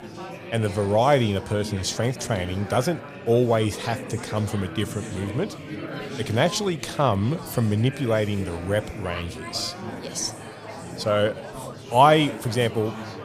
and the variety in a person's strength training doesn't always have to come from a different movement it can actually come from manipulating the rep ranges yes so i for example